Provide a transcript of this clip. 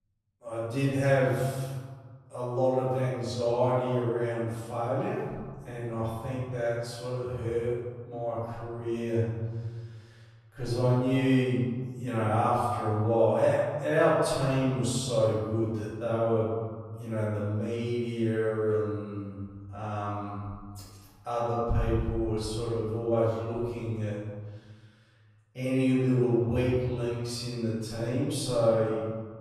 I did have a lot of anxiety around failure, and I think that sort of hurt my career because I knew, you know, after a while, our, our team was so good that they were, you know, the media and um, other people were sort of always looking at any little weak links in the team. So.